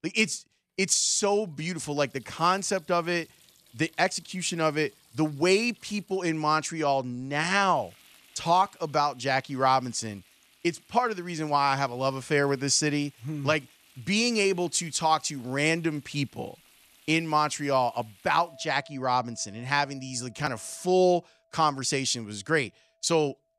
Like it's. It's so beautiful. Like the concept of it, the execution of it, the way people in Montreal now talk about Jackie Robinson. It's part of the reason why I have a love affair with this city. Hmm. Like being able to talk to random people in Montreal about Jackie Robinson and having these like kind of full conversations was great. So